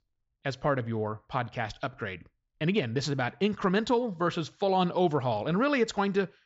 as part of your podcast upgrade. And again, this is about incremental versus full on overhaul. And really, it's going to